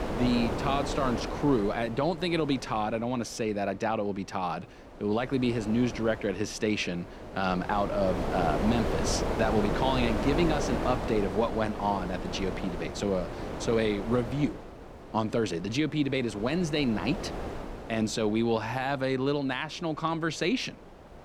the Todd Starnes crew. I don't think it'll be Todd. I don't want to say that. I doubt it will be Todd. It will likely be his news director at his station um, out of uh, Memphis that will be calling and giving us an update of what went on at the GOP debate. So, a, so a review on Thursday. The GOP debate is Wednesday night, and so we will have a little national conversation.